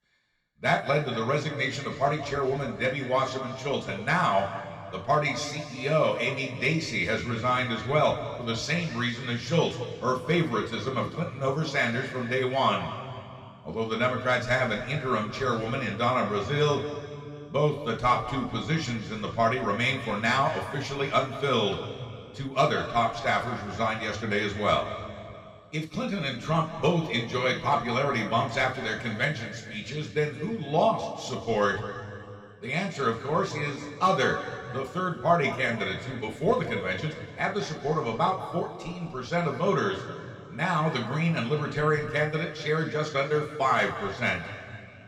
That led to the resignation of party chairwoman Debbie Wasserman Schultz and now the party's CEO, Amy Dacey, has resigned as well for the same reason as Schultz, her favoritism of Clinton over Sanders from day one. Although the Democrats have an interim chairwoman in Donna Brazil, both the top two positions in the party remain for now officially unfilled. Two other top staffers resigned yesterday as well. If Clinton and Trump both enjoyed popularity bumps after their convention speeches, then who lost support? The answer, of course, is other. The third party candidates who before the conventions had the support of about 14% of voters. Now the Green and Libertarian candidates share just under